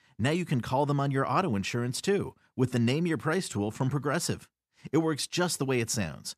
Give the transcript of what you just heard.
Now you can call them on your auto insurance too, with the Name Your Price tool from Progressive. It works just the way it sounds.